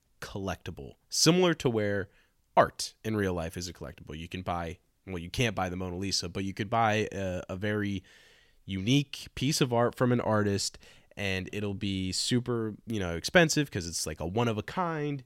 collectible, similar to where art in real life is a collectible you can buy well you can't buy the mona lisa but you could buy a, a very unique piece of art from an artist and it'll be super you know expensive because it's like a one of a kind